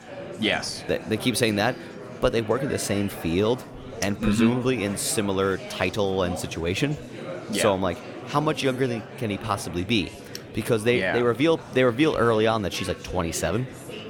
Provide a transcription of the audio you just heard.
Yes. They, they keep saying that, but they work in the same field and presumably mm-hmm. in similar title and situation. Yeah. So I'm like, how much younger than can he possibly be? Because they, yeah. they reveal they reveal early on that she's like twenty-seven.